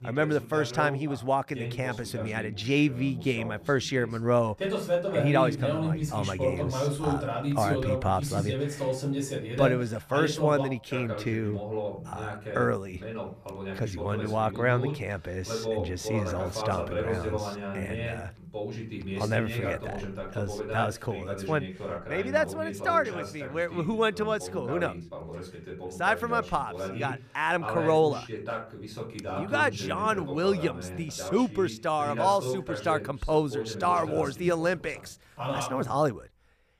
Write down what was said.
i remember the first time he was walking the campus with me at a jv game my first year at monroe and he'd always come to my all my games. Um, RIP, pops, love you. But it was the first one that he came to uh, early because he wanted to walk around the campus and just see his old stomping grounds. And uh, I'll never forget that. That was, that was cool. That's when maybe that's when it started with me. Where, who went to what school? Who knows? But aside from my pops, you got Adam Carolla you got john williams the superstar of all superstar composers star wars the olympics that's known hollywood